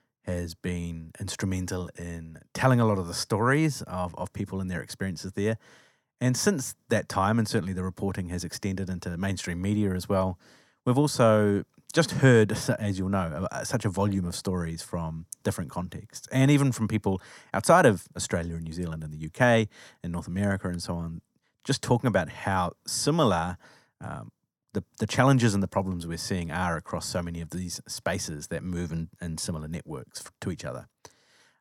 Has been instrumental in telling a lot of the stories of, of people and their experiences there. And since that time, and certainly the reporting has extended into the mainstream media as well, we've also just heard, as you'll know, such a volume of stories from different contexts and even from people outside of Australia and New Zealand and the UK and North America and so on, just talking about how similar. Um, the, the challenges and the problems we're seeing are across so many of these spaces that move in, in similar networks f- to each other.